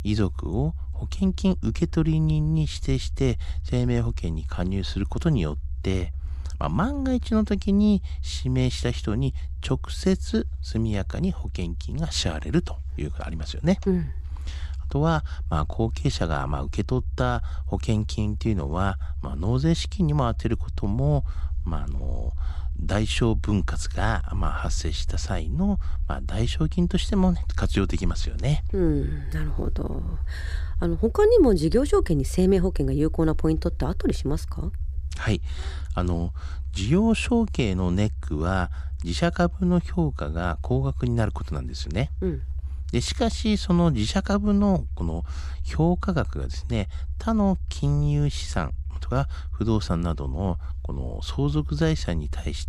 遺族を保険金受取人に指定して、生命保険に加入することによって、まあ、万が一の時に指名した人に直接速やかに保険金が支払われるというのがありますよね。うん、あとはまあ後継者がまあ受け取った保険金っていうのはまあ納税資金にも充てることもまああの代償分割がまあ発生した際のまあ代償金としても活用できますよね。うん、なるほどあの他にも事業証券に生命保険が有効なポイントってあったりしますかはい。あの、事業承継のネックは、自社株の評価が高額になることなんですよね、うんで。しかし、その自社株のこの評価額がですね、他の金融資産とか不動産などのこの相続財産に対し